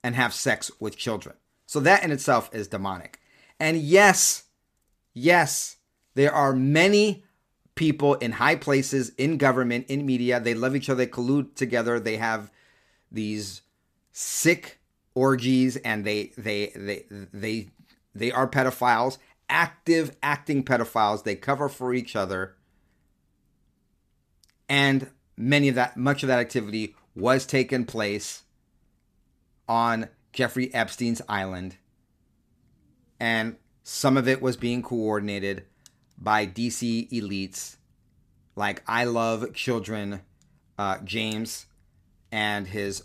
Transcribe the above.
and have sex with children so that in itself is demonic and yes yes there are many people in high places in government in media they love each other they collude together they have these sick orgies and they they they they they, they are pedophiles Active acting pedophiles, they cover for each other, and many of that much of that activity was taking place on Jeffrey Epstein's island, and some of it was being coordinated by DC elites like I Love Children uh, James and his